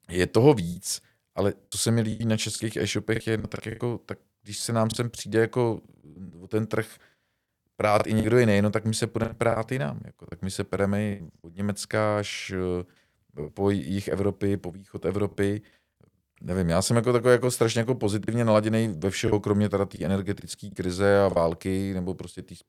je toho víc, ale co se mi líbí na českých e-shopech je, no tak, jako, tak když se nám sem přijde jako ten trh prát i někdo jiný, no tak my se půjdeme prát i nám, jako, tak my se pereme od Německa až po jich Evropy, po východ Evropy, Nevím, já jsem jako takový jako strašně jako pozitivně naladěný ve všeho, kromě teda té energetické krize a války, nebo prostě té